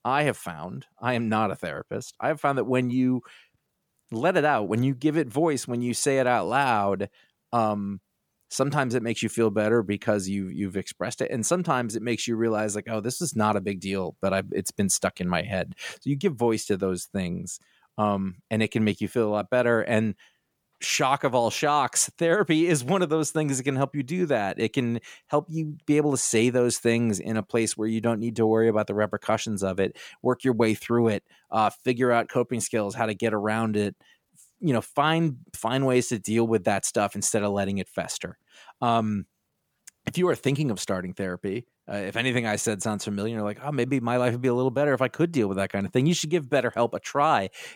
I have found I am not a therapist. I have found that when you let it out, when you give it voice, when you say it out loud. Um, Sometimes it makes you feel better because you've, you've expressed it. And sometimes it makes you realize, like, oh, this is not a big deal, but I've, it's been stuck in my head. So you give voice to those things um, and it can make you feel a lot better. And shock of all shocks, therapy is one of those things that can help you do that. It can help you be able to say those things in a place where you don't need to worry about the repercussions of it, work your way through it, uh, figure out coping skills, how to get around it you know find find ways to deal with that stuff instead of letting it fester um if you are thinking of starting therapy uh, if anything i said sounds familiar you're like oh maybe my life would be a little better if i could deal with that kind of thing you should give BetterHelp a try